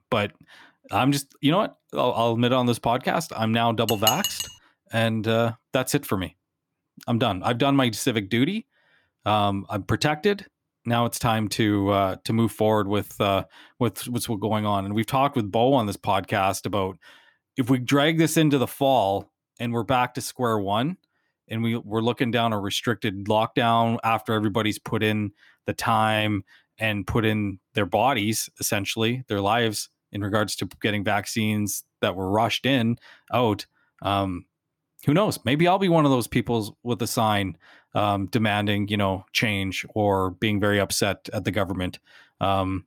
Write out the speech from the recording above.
But I'm just you know what? I'll, I'll admit on this podcast, I'm now double vaxed, and uh, that's it for me. I'm done. I've done my civic duty. Um, I'm protected. Now it's time to uh to move forward with uh with what's going on. And we've talked with Bo on this podcast about if we drag this into the fall and we're back to square one and we, we're looking down a restricted lockdown after everybody's put in the time and put in their bodies essentially, their lives in regards to getting vaccines that were rushed in out. Um who knows? Maybe I'll be one of those people with a sign um, demanding, you know, change or being very upset at the government um,